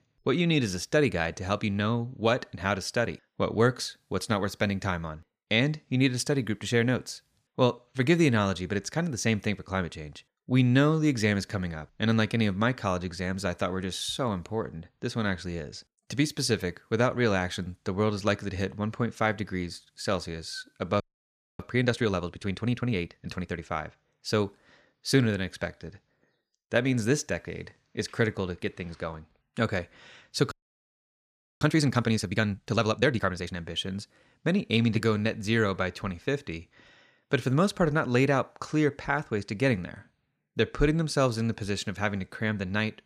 What you need is a study guide to help you know what and how to study, what works, what's not worth spending time on. And you need a study group to share notes. Well, forgive the analogy, but it's kind of the same thing for climate change. We know the exam is coming up, and unlike any of my college exams I thought were just so important, this one actually is. To be specific, without real action, the world is likely to hit 1.5 degrees Celsius above pre-industrial levels between 2028 and 2035. So, sooner than expected. That means this decade is critical to get things going. Okay, so countries and companies have begun to level up their decarbonization ambitions, many aiming to go net zero by 2050, but for the most part have not laid out clear pathways to getting there. They're putting themselves in the position of having to cram the night